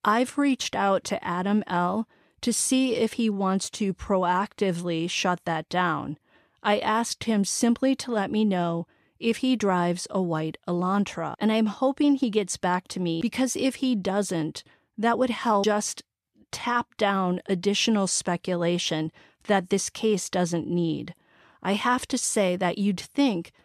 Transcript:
I've reached out to Adam L. to see if he wants to proactively shut that down. I asked him simply to let me know if he drives a white Elantra, and I'm hoping he gets back to me because if he doesn't, that would help just tap down additional speculation that this case doesn't need i have to say that you'd think